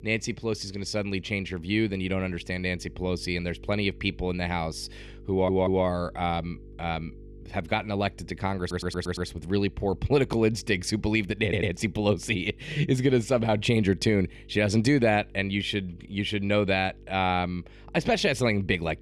nancy pelosi is going to suddenly change her view then you don't understand nancy pelosi and there's plenty of people in the house who are um um have gotten elected to Congress with really poor political instincts. Who believe that Nancy Pelosi is going to somehow change her tune? She doesn't do that, and you should you should know that, um, especially at something big